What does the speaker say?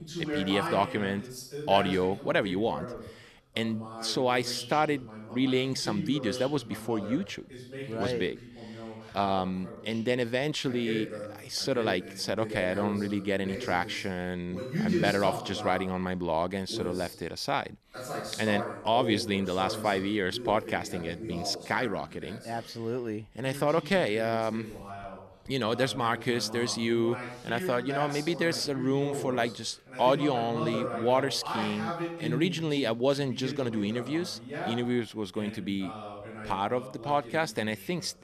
a PDF document. Audio, whatever you want. And so I started relaying some videos. That was before YouTube right. was big. Um, and then eventually I sort of like said, okay, I don't really get any traction. I'm better off just writing on my blog and sort of left it aside. And then obviously in the last five years, podcasting had been skyrocketing. Absolutely. And I thought, okay, um, you know, there's Marcus, there's you. And I thought, you know, maybe there's a room for like just. Audio only, water skiing. And originally, I wasn't just going to do interviews. Interviews was going to be part of the podcast. And I think